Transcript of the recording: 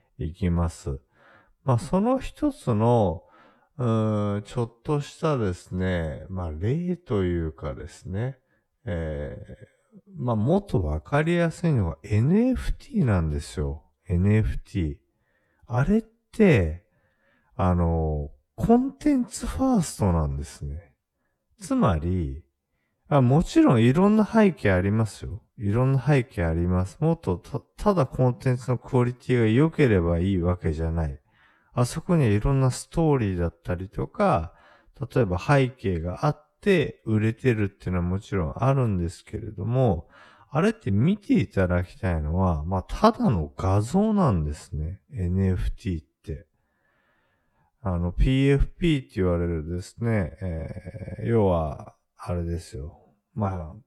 いきます。まあ、その一つの、ちょっとしたですね、例というかですね、もっと分かりやすいのは NFT なんですよ。NFT。あれって、コンテンツファーストなんですね。つまり、もちろんいろんな背景ありますよ。いろんな背景あります。もっとた,ただコンテンツのクオリティが良ければいいわけじゃない。あそこにはいろんなストーリーだったりとか、例えば背景があって売れてるっていうのはもちろんあるんですけれども、あれって見ていただきたいのは、まあ、ただの画像なんですね。NFT って。あの、PFP って言われるですね、えー、要はあれですよ。まあ